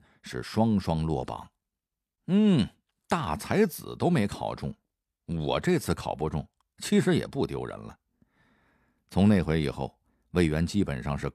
是双双落榜。嗯，大才子都没考中，我这次考不中，其实也不丢人了。从那回以后，魏源基本上是